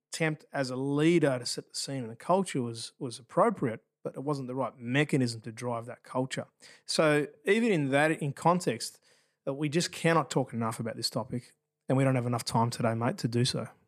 as a leader to set the scene and the culture was, was appropriate but it wasn't the right mechanism to drive that culture so even in that in context we just cannot talk enough about this topic and we don't have enough time today mate to do so